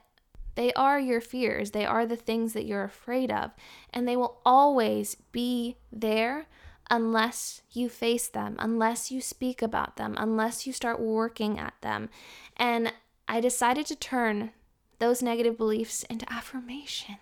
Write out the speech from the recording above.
they are your fears. They are the things that you're afraid of, and they will always be there unless you face them, unless you speak about them, unless you start working at them. And I decided to turn those negative beliefs into